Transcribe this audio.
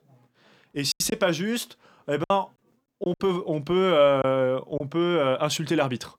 et si c'est pas juste eh ben on peut, on peut, euh, on peut euh, insulter l'arbitre